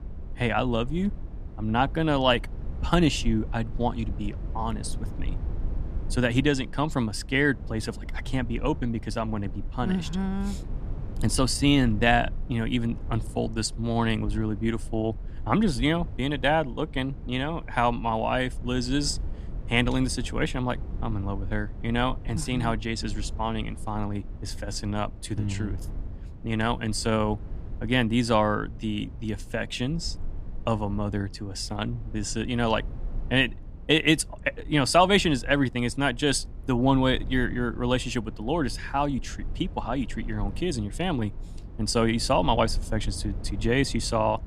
hey i love you i'm not gonna like punish you i'd want you to be honest with me so that he doesn't come from a scared place of like i can't be open because i'm gonna be punished mm-hmm. and so seeing that you know even unfold this morning was really beautiful i'm just you know being a dad looking you know how my wife liz is handling the situation i'm like i'm in love with her you know and mm-hmm. seeing how jace is responding and finally is fessing up to the mm-hmm. truth you know and so Again, these are the the affections of a mother to a son. This you know, like and it, it, it's you know, salvation is everything. It's not just the one way your your relationship with the Lord is how you treat people, how you treat your own kids and your family. And so you saw my wife's affections to to Jace. You saw